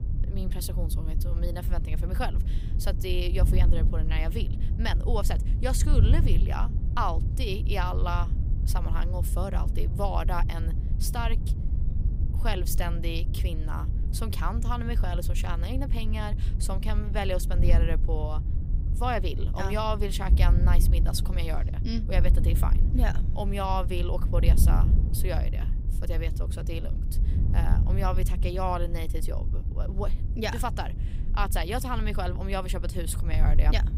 min förväntningar och mina förväntningar för mig själv. Så att det, jag får ändra det på det när jag vill. Men oavsett jag skulle vilja alltid i alla sammanhang och för alltid vara en stark självständig kvinna som kan ta hand om mig själv, som tjänar egna pengar, som kan välja att spendera det på vad jag vill. Om ja. jag vill käka en nice middag så kommer jag göra det mm. och jag vet att det är fint. Ja. Om jag vill åka på resa så gör jag det för att jag vet också att det är lugnt. Uh, om jag vill tacka ja eller nej till ett jobb. W- ja. Du fattar. Att så här, jag tar hand om mig själv, om jag vill köpa ett hus så kommer jag göra det. Ja.